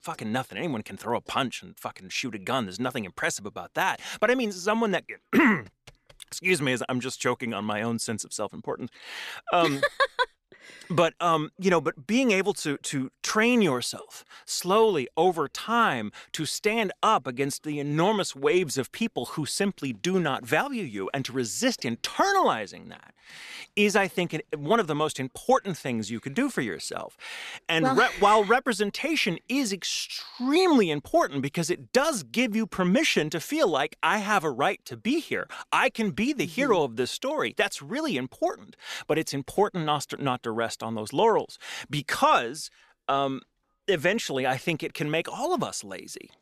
fucking nothing. Anyone can throw a punch and fucking shoot a gun. There's nothing impressive about that. But I mean someone that. excuse me, I'm just choking on my own sense of self-importance. Um, But um, you know, but being able to, to train yourself slowly, over time, to stand up against the enormous waves of people who simply do not value you and to resist internalizing that is I think, one of the most important things you could do for yourself. And well. re- while representation is extremely important because it does give you permission to feel like I have a right to be here. I can be the mm-hmm. hero of this story. That's really important. but it's important not to, not to rest on those laurels because um, eventually I think it can make all of us lazy,